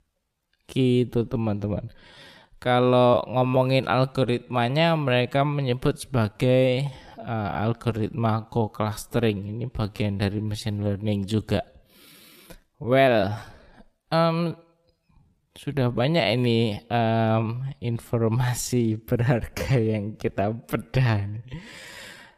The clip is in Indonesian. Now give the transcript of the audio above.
gitu teman-teman. Kalau ngomongin algoritmanya mereka menyebut sebagai uh, algoritma co clustering ini bagian dari machine learning juga. Well um, sudah banyak ini um, informasi berharga yang kita perdah.